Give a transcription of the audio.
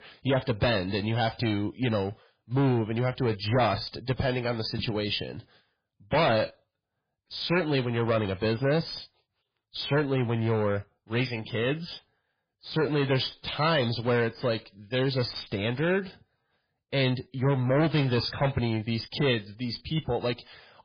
you have to bend and you have to you know move and you have to adjust depending on the situation but certainly when you're running a business, certainly when you're raising kids, certainly there's times where it's like there's a standard. And you're molding this company, these kids, these people, like